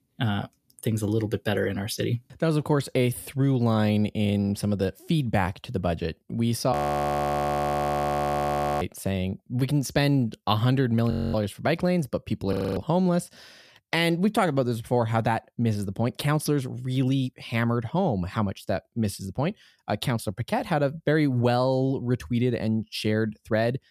uh, things a little bit better in our city. That was, of course, a through line in some of the feedback to the budget. We saw site saying we can spend $100 million for bike lanes, but people still homeless. And we've talked about this before. How that misses the point. Councillors really hammered home how much that misses the point. Uh, Councillor Paquette had a very well retweeted and shared thread,